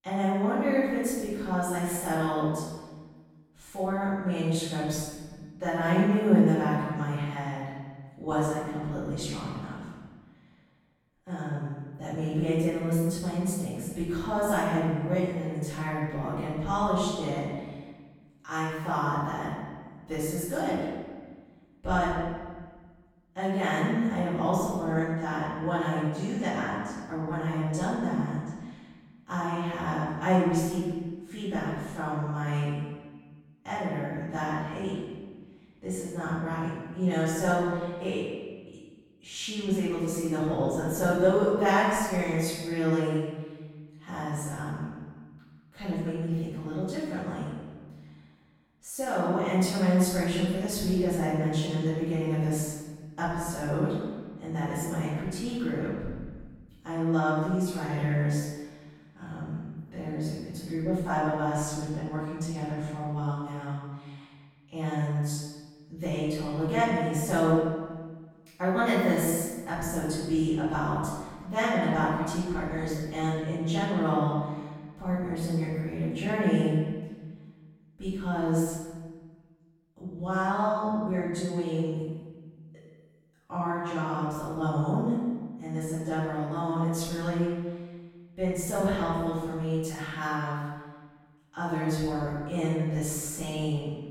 and I wonder if it's because I settled for manuscripts that I knew in the back of my head wasn't completely strong enough. Um that maybe I didn't listen to my instincts because I had written an entire book and polished it I thought that this is good but again I have also learned that when I do that or when I have done that I have I receive feedback from my editor that hey this is not right you know so it she was able to see the holes, and so though that experience really has um, kind of made me think a little differently. So, enter my inspiration for this week, as I had mentioned in the beginning of this episode, and that is my critique group. I love these writers. Um, there's a, it's a group of five of us. We've been working together for a while now, and they totally get me. So. I wanted this episode to be about them and about critique partners, and in general, partners in your creative journey, because while we're doing our jobs alone and this endeavor alone, it's really been so helpful for me to have others who are in the same